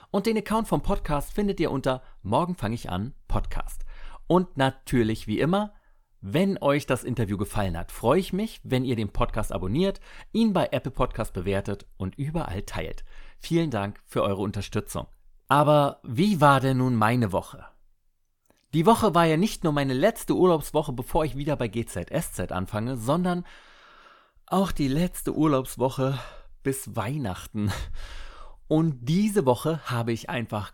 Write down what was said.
und den Account vom Podcast findet ihr unter Morgen fange ich an, Podcast. Und natürlich wie immer, wenn euch das Interview gefallen hat, freue ich mich, wenn ihr den Podcast abonniert, ihn bei Apple Podcast bewertet und überall teilt. Vielen Dank für eure Unterstützung. Aber wie war denn nun meine Woche? Die Woche war ja nicht nur meine letzte Urlaubswoche, bevor ich wieder bei GZSZ anfange, sondern auch die letzte Urlaubswoche bis Weihnachten. Und diese Woche habe ich einfach